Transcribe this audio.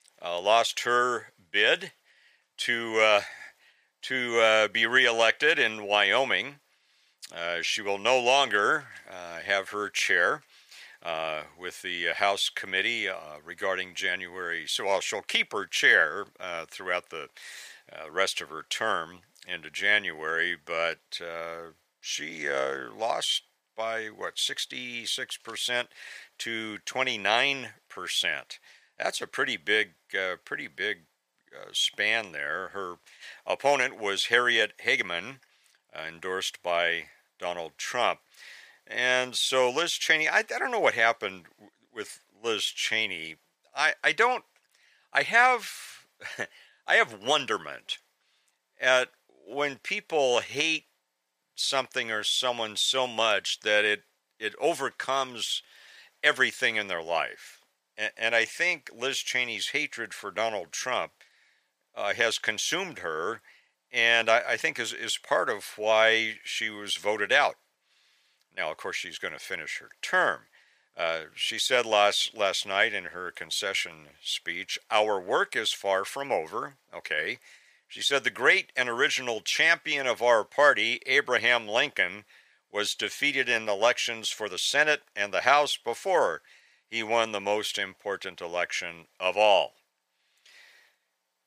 uh, lost her bid to uh, to uh, be reelected in wyoming uh, she will no longer uh, have her chair uh, with the House Committee uh, regarding January, so well, she'll keep her chair uh, throughout the uh, rest of her term into January. But uh, she uh, lost by what, 66% to 29%. That's a pretty big, uh, pretty big uh, span there. Her opponent was Harriet Hageman, uh, endorsed by Donald Trump and so liz cheney i, I don't know what happened w- with liz cheney i, I don't i have i have wonderment at when people hate something or someone so much that it it overcomes everything in their life and, and i think liz cheney's hatred for donald trump uh, has consumed her and i, I think is, is part of why she was voted out now, of course, she's going to finish her term. Uh, she said last, last night in her concession speech, Our work is far from over. Okay. She said, The great and original champion of our party, Abraham Lincoln, was defeated in elections for the Senate and the House before he won the most important election of all.